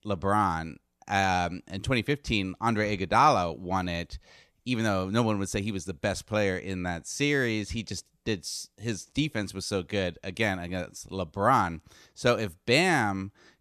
LeBron. In um, and 2015, Andre Iguodala won it. Even though no one would say he was the best player in that series, he just did his defense was so good again against LeBron. So if Bam